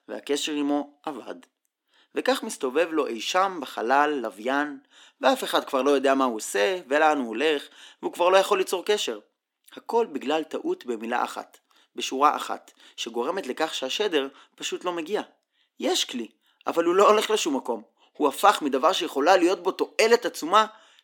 והקשר עמו אבד. וכך מסתובב לו אי שם בחלל לוויין, ואף אחד כבר לא יודע מה הוא עושה ולאן הוא הולך, והוא כבר לא יכול ליצור קשר. הכל בגלל טעות במילה אחת, בשורה אחת, שגורמת לכך שהשדר פשוט לא מגיע. יש כלי, אבל הוא לא הולך לשום מקום. הוא הפך מדבר שיכולה להיות בו תועלת עצומה,